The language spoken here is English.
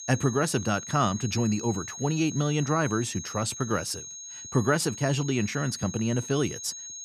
at progressive.com to join the over 28 million drivers who trust Progressive. Progressive Casualty Insurance Company and Affiliates.